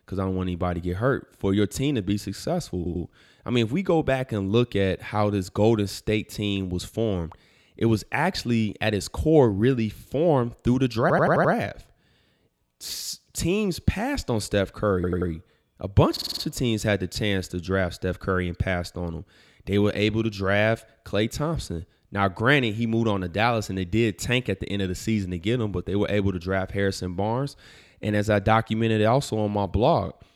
i don't want anybody to get hurt for your team to be successful i mean if we go back and look at how this golden state team was formed it was actually at its core really formed through the draft. S- teams passed on Steph Curry. A bunch of teams had the chance to draft Steph Curry and passed on him. They were able to draft Klay Thompson. Now, granted, he moved on to Dallas, and they did tank at the end of the season to get him. But they were able to draft Harrison Barnes. And as I documented also on my blog,